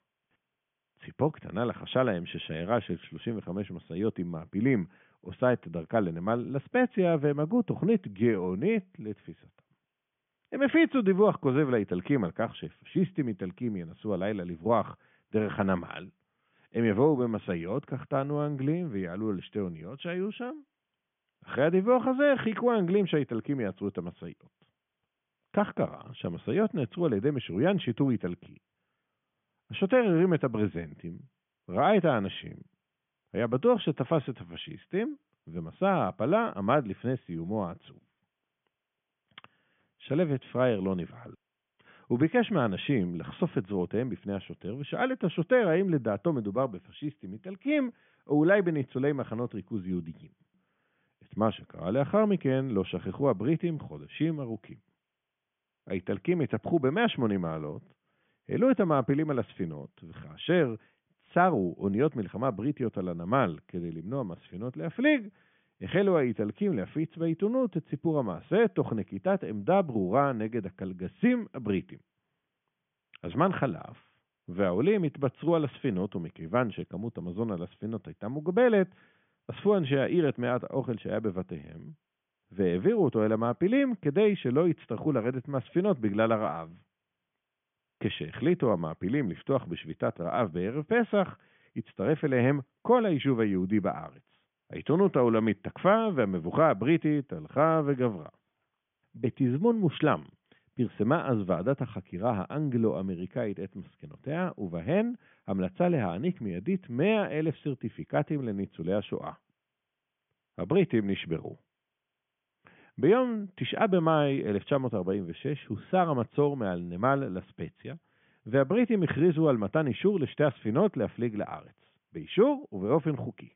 ציפור קטנה לחשה להם ששיירה של 35 משאיות עם מעפילים עושה את דרכה לנמל לספציה, והם הגו תוכנית גאונית לתפיסתם. הם הפיצו דיווח כוזב לאיטלקים על כך שפשיסטים איטלקים ינסו הלילה לברוח דרך הנמל. הם יבואו במשאיות, כך טענו האנגלים, ויעלו לשתי אוניות שהיו שם. אחרי הדיווח הזה חיכו האנגלים שהאיטלקים יעצרו את המשאיות. כך קרה שהמשאיות נעצרו על ידי משוריין שיטור איטלקי. השוטר הרים את הברזנטים, ראה את האנשים, היה בטוח שתפס את הפשיסטים, ומסע ההעפלה עמד לפני סיומו העצוב. שלו את פרייר לא נבהל. הוא ביקש מהאנשים לחשוף את זרועותיהם בפני השוטר, ושאל את השוטר האם לדעתו מדובר בפשיסטים איטלקים, או אולי בניצולי מחנות ריכוז יהודיים. את מה שקרה לאחר מכן לא שכחו הבריטים חודשים ארוכים. האיטלקים התהפכו ב-180 מעלות, העלו את המעפילים על הספינות, וכאשר צרו אוניות מלחמה בריטיות על הנמל כדי למנוע מהספינות להפליג, החלו האיטלקים להפיץ בעיתונות את סיפור המעשה, תוך נקיטת עמדה ברורה נגד הקלגסים הבריטים. הזמן חלף, והעולים התבצרו על הספינות, ומכיוון שכמות המזון על הספינות הייתה מוגבלת, אספו אנשי העיר את מעט האוכל שהיה בבתיהם והעבירו אותו אל המעפילים כדי שלא יצטרכו לרדת מהספינות בגלל הרעב. כשהחליטו המעפילים לפתוח בשביתת רעב בערב פסח, הצטרף אליהם כל היישוב היהודי בארץ. העיתונות העולמית תקפה והמבוכה הבריטית הלכה וגברה. בתזמון מושלם פרסמה אז ועדת החקירה האנגלו-אמריקאית את מסקנותיה, ובהן המלצה להעניק מיידית 100 אלף סרטיפיקטים לניצולי השואה. הבריטים נשברו. ביום 9 במאי 1946 הוסר המצור מעל נמל לספציה, והבריטים הכריזו על מתן אישור לשתי הספינות להפליג לארץ, באישור ובאופן חוקי.